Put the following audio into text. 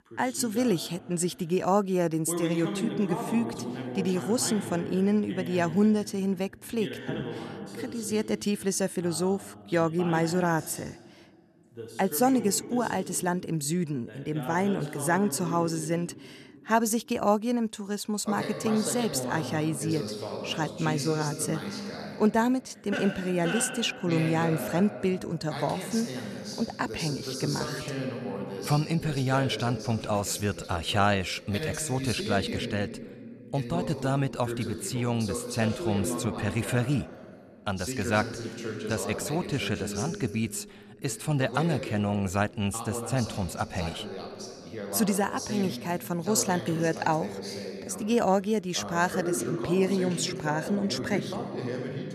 Allzu willig hätten sich die Georgier den Stereotypen gefügt, die die Russen von ihnen über die Jahrhunderte hinweg pflegten, kritisiert der Tieflisser Philosoph Georgi Maisuraze. Als sonniges uraltes Land im Süden, in dem Wein und Gesang zu Hause sind, habe sich Georgien im Tourismusmarketing selbst archaisiert, schreibt Maisuraze, und damit dem imperialistisch-kolonialen Fremdbild unterworfen und abhängig gemacht. Vom imperialen Standpunkt aus wird archaisch mit exotisch gleichgestellt und deutet damit auf die Beziehung des Zentrums zur Peripherie. Anders gesagt, das Exotische des Randgebiets ist von der Anerkennung seitens des Zentrums abhängig. Zu dieser Abhängigkeit von Russland gehört auch, dass die Georgier die Sprache des Imperiums sprachen und sprechen.